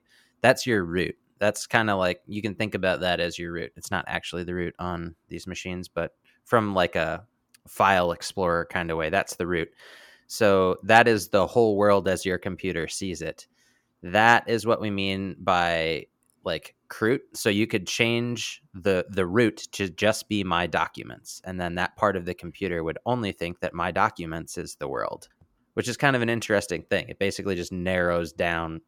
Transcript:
That's your route that's kind of like you can think about that as your root it's not actually the root on these machines but from like a file explorer kind of way that's the root so that is the whole world as your computer sees it that is what we mean by like root so you could change the the root to just be my documents and then that part of the computer would only think that my documents is the world which is kind of an interesting thing it basically just narrows down